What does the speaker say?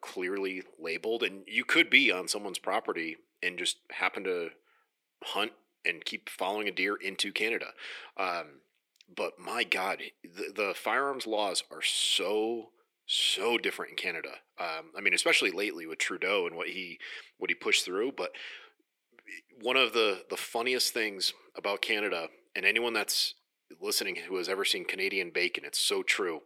clearly labeled and you could be on someone's property and just happen to hunt and keep following a deer into canada um, but my god the, the firearms laws are so so different in canada um, i mean especially lately with trudeau and what he what he pushed through but one of the the funniest things about Canada and anyone that's listening who has ever seen Canadian bacon it's so true